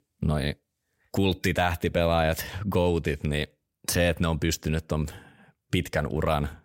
noin kulttitähtipelaajat, goatit, niin se, että ne on pystynyt tuon pitkän uran